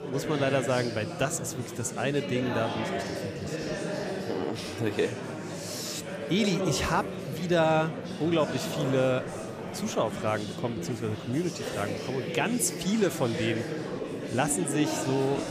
muss man leider sagen, bei das ist wirklich das eine Ding, da bin ich echt empfindlich. Okay. Eli, ich habe wieder unglaublich viele Zuschauerfragen bekommen, beziehungsweise Community-Fragen bekommen und ganz viele von denen Lassen sich so